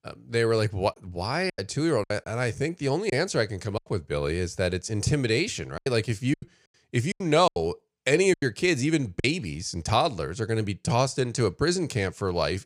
um, they were like, "What? Why a two-year-old?" And I, and I think the only answer I can come up with, Billy, is that it's intimidation, right? Like if you if you know any of your kids, even babies and toddlers, are going to be tossed into a prison camp for